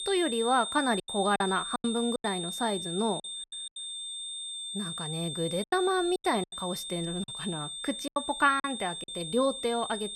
よりはかなり小柄な半分ぐらいのサイズのなんかねぐでたまみたいな顔しているのかな口をポカーンって開けて両手を上げ